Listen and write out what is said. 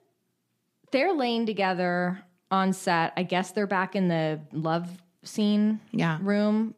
they're laying together on set. I guess they're back in the love. Scene room